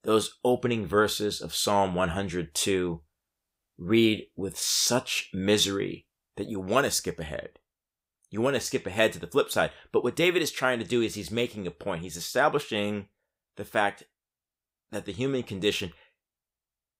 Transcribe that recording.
Those opening verses of Psalm 102 read with such misery that you want to skip ahead. You want to skip ahead to the flip side. But what David is trying to do is he's making a point. He's establishing the fact that the human condition